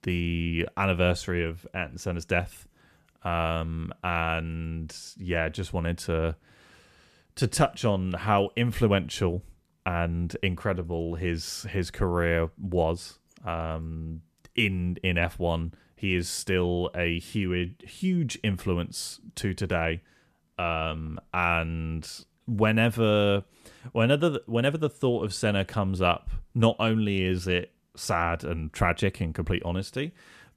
the anniversary of Anton Senna's death. Um, and yeah, just wanted to to touch on how influential and incredible his his career was. Um. In, in F1 he is still a huge huge influence to today um and whenever whenever the, whenever the thought of senna comes up not only is it sad and tragic in complete honesty